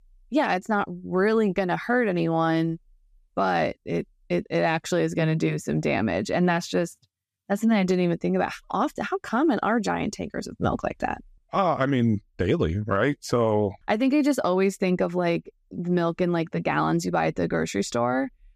yeah it's not really going to hurt anyone but it it, it actually is going to do some damage. And that's just, that's something I didn't even think about. How often, how common are giant tankers of milk like that? Uh, I mean, daily, right? So I think I just always think of like the milk and like the gallons you buy at the grocery store.